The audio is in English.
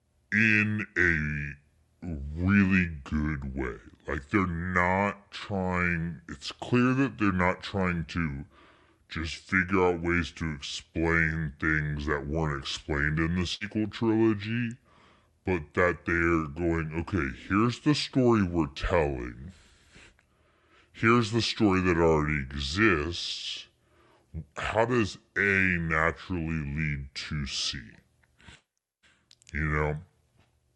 in a really good way. Like, they're not trying, it's clear that they're not trying to just figure out ways to explain things that weren't explained in the sequel trilogy, but that they're going, okay, here's the story we're telling, here's the story that already exists. How does A naturally lead to C? You know?